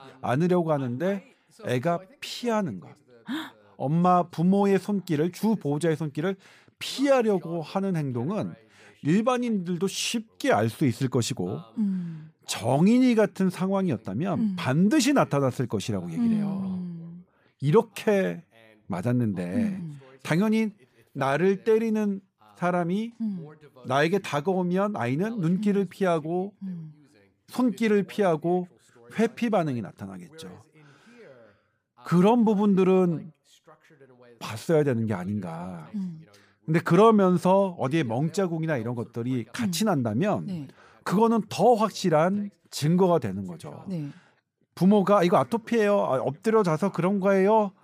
안으려고 하는데 애가 피하는 것 어? 엄마 부모의 손길을 주 보호자의 손길을 피하려고 하는 행동은 일반인들도 쉽게 알수 있을 것이고, 음. 정인이 같은 상황이었다면 음. 반드시 나타났을 것이라고 얘기를 해요. 음. 이렇게 맞았는데, 음. 당연히 나를 때리는 사람이 음. 나에게 다가오면 아이는 눈길을 음. 피하고, 음. 손길을 피하고, 회피 반응이 나타나겠죠. 그런 부분들은 봤어야 되는 게 아닌가. 음. 근데 그러면서 어디에 멍자국이나 이런 것들이 같이 음. 난다면 네. 그거는 더 확실한 증거가 되는 거죠. 네. 부모가 이거 아토피예요, 엎드려 자서 그런 거예요.